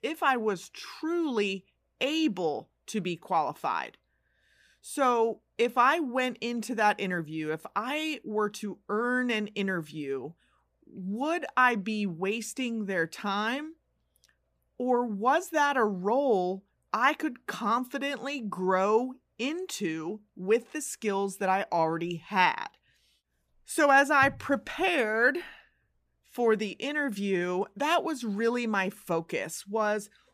if I was truly able to be qualified. So, if I went into that interview, if I were to earn an interview, would i be wasting their time or was that a role i could confidently grow into with the skills that i already had so as i prepared for the interview that was really my focus was